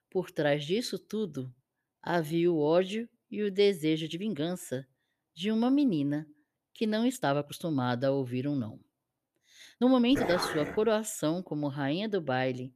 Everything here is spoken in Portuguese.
por trás disso tudo, havia o ódio e o desejo de vingança de uma menina que não estava acostumada a ouvir um não. No momento da sua coroação como rainha do baile,